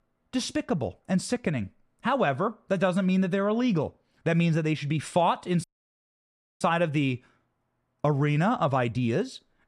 Despicable and sickening. However, that doesn't mean that they're illegal. That means that they should be fought inside of the arena of ideas,